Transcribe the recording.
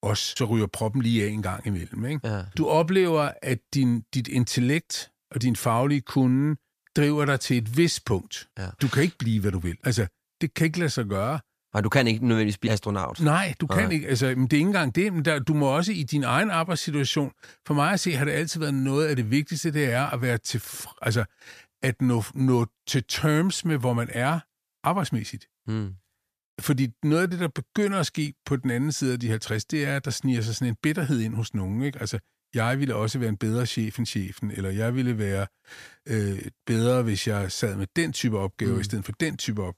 os, så ryger proppen lige af en gang imellem. Ikke? Ja. Du oplever, at din, dit intellekt og din faglige kunde driver dig til et vist punkt. Ja. Du kan ikke blive, hvad du vil. Altså, det kan ikke lade sig gøre. Og du kan ikke nødvendigvis blive astronaut. Nej, du kan okay. ikke. Altså, det er ikke engang det. Men der, du må også i din egen arbejdssituation, for mig at se, har det altid været noget af det vigtigste, det er at være til, altså, at nå, nå til terms med, hvor man er arbejdsmæssigt. Hmm. Fordi noget af det, der begynder at ske på den anden side af de 50, det er, at der sniger sig sådan en bitterhed ind hos nogen. Ikke? Altså, jeg ville også være en bedre chef end chefen, eller jeg ville være øh, bedre, hvis jeg sad med den type opgave, mm. i stedet for den type